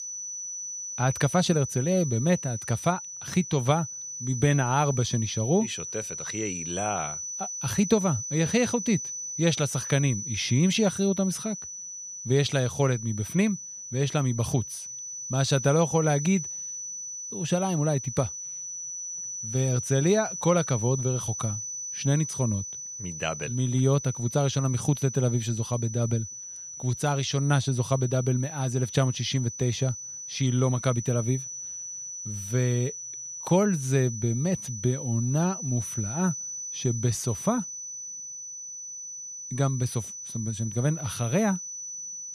ההתקפה של הרצליה היא באמת ההתקפה הכי טובה מבין הארבע שנשארו. היא שוטפת, הכי יעילה. ה- הכי טובה, היא הכי איכותית. יש לה שחקנים אישיים שיכריעו את המשחק, ויש לה יכולת מבפנים, ויש לה מבחוץ. מה שאתה לא יכול להגיד, ירושלים אולי טיפה. והרצליה, כל הכבוד, ורחוקה, שני ניצחונות. מדאבל. מלהיות הקבוצה הראשונה מחוץ לתל אביב שזוכה בדאבל. קבוצה הראשונה שזוכה בדאבל מאז 1969, שהיא לא מכבי תל אביב. וכל זה באמת בעונה מופלאה, שבסופה, גם בסוף, זאת אומרת, אני מתכוון אחריה,